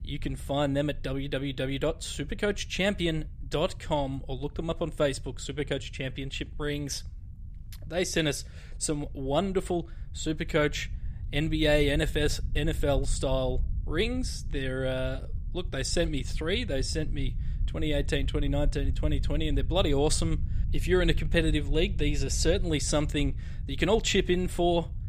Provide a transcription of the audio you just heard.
You can find them at www.supercoachchampion.com or look them up on Facebook, Supercoach Championship Rings. They sent us some wonderful Supercoach NBA, NFS, NFL style rings. They're, uh, look, they sent me three. They sent me. 2018, 2019, and 2020, and they're bloody awesome. If you're in a competitive league, these are certainly something that you can all chip in for